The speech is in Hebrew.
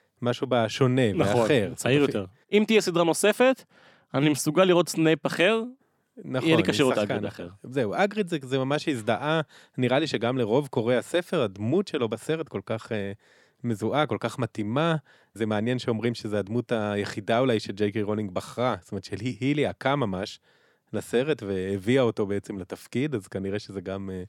משהו בשונה, נכון, מאחר, צעיר יותר. כפי. אם תהיה סדרה נוספת אני מסוגל לראות סנייפ אחר. נכון, יהיה לי קשרות אגריד כאן. אחר. זהו, אגריד זה, זה ממש הזדהה, נראה לי שגם לרוב קוראי הספר, הדמות שלו בסרט כל כך אה, מזוהה, כל כך מתאימה, זה מעניין שאומרים שזו הדמות היחידה אולי שג'יי קי רולינג בחרה, זאת אומרת שהיא ליאקה ממש לסרט והביאה אותו בעצם לתפקיד, אז כנראה שזה גם...